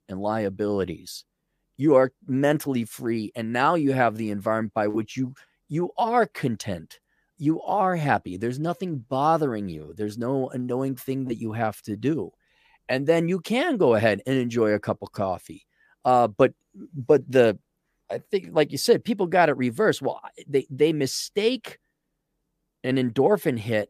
and liabilities you are mentally free and now you have the environment by which you you are content you are happy there's nothing bothering you there's no annoying thing that you have to do and then you can go ahead and enjoy a cup of coffee uh, but but the I think, like you said, people got it reversed. Well, they they mistake an endorphin hit